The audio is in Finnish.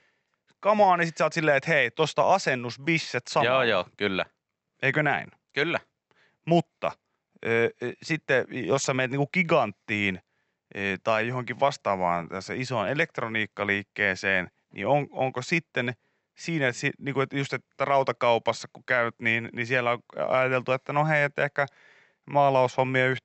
kamaa, niin sit sä oot silleen, että hei, tosta bisset sama. Joo, joo, kyllä. Eikö näin? Kyllä. Mutta äh, sitten, jos sä meet niinku giganttiin äh, tai johonkin vastaavaan tässä isoon elektroniikkaliikkeeseen, niin on, onko sitten siinä, että, just, että, rautakaupassa kun käyt, niin, niin, siellä on ajateltu, että no hei, että ehkä maalaushommien